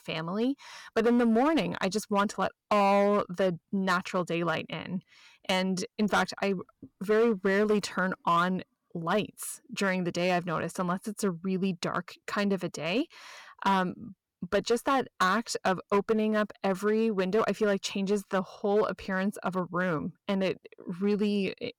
family. But in the morning, I just want to let all the natural daylight in. And in fact, I very rarely turn on lights during the day, I've noticed, unless it's a really dark kind of a day. Um, but just that act of opening up every window, I feel like changes the whole appearance of a room. And it really